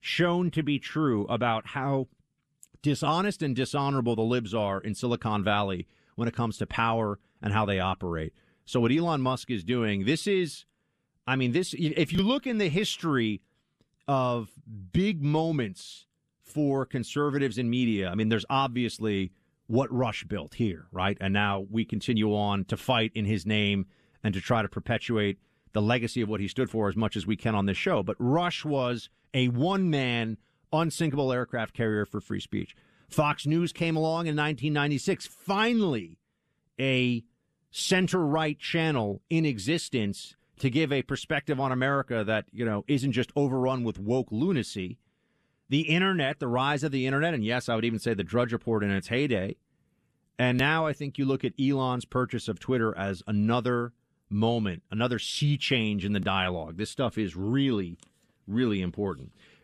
shown to be true about how dishonest and dishonorable the libs are in Silicon Valley when it comes to power and how they operate. So what Elon Musk is doing, this is I mean this if you look in the history of big moments for conservatives in media, I mean there's obviously what Rush built here, right? And now we continue on to fight in his name and to try to perpetuate the legacy of what he stood for as much as we can on this show but rush was a one man unsinkable aircraft carrier for free speech fox news came along in 1996 finally a center right channel in existence to give a perspective on america that you know isn't just overrun with woke lunacy the internet the rise of the internet and yes i would even say the drudge report in its heyday and now i think you look at elon's purchase of twitter as another Moment, another sea change in the dialogue. This stuff is really, really important.